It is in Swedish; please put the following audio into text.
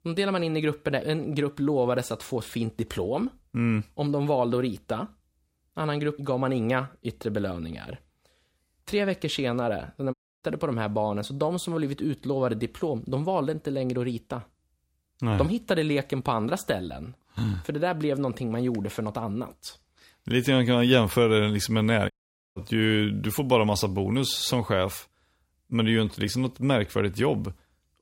De delar man in i grupper, där en grupp lovades att få ett fint diplom, mm. om de valde att rita. En annan grupp gav man inga yttre belöningar. Tre veckor senare, när tittade på de här barnen, Så de som har blivit utlovade diplom, de valde inte längre att rita. Nej. De hittade leken på andra ställen. Mm. För det där blev någonting man gjorde för något annat. Lite grann kan man jämföra det med näringslivet. att ju, Du får bara massa bonus som chef. Men det är ju inte liksom något märkvärdigt jobb.